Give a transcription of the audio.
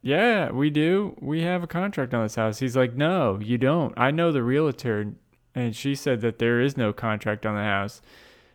Yeah, we do. We have a contract on this house. He's like, No, you don't. I know the realtor and she said that there is no contract on the house.